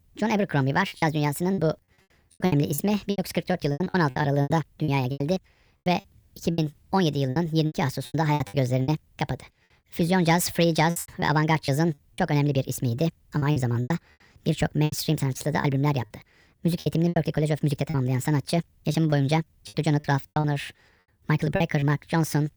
John Abercrombie var. Caz dünyasının bu çok önemli ismi 1944 yılının 16 Aralık'ında dünyaya geldi ve 2017 yılının 22 Ağustos'unda hayata gözlerini kapadı. Füzyon caz, free jazz ve garde cazın çok önemli bir ismiydi. Ama aynı zamanda birçok mainstream sanatçısı da albümler yaptı. Müzik eğitimini Berkeley College of Music'te tamamlayan sanatçı, yaşamı boyunca Jack Dujonut, Ralph Towner, Michael Brecker, Mark Johnson,